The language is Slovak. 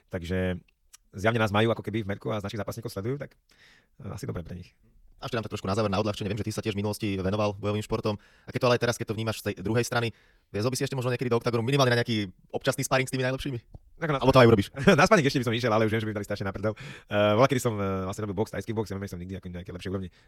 Takže zjavne nás majú ako keby v Merku a z našich zápasníkov sledujú, tak asi dobre pre nich. A ešte dám tak trošku na záver, na odľahčenie. Viem, že ty si sa tiež v minulosti venoval bojovým športom. A keď to ale aj teraz, keď to vnímaš z tej druhej strany, viezol by si ešte možno niekedy do OKTAGONu minimálne na nejaký občasný sparing s tými najlepšími? Ako naspan- Alebo to aj urobíš. na ešte by som išiel, ale už viem, že by mi dali strašne na prdel. Vola, uh, kedy som uh, vlastne robil box, tajský box, ja viem, som nikdy ako nejaké lepšie úrovni